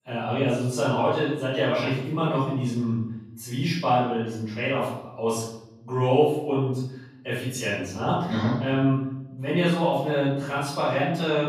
äh, Ari. Also, sozusagen, heute seid ihr ja wahrscheinlich immer noch in diesem Zwiespalt oder in diesem Trade-off aus Growth und Effizienz. Ja. Wenn ihr so auf eine transparente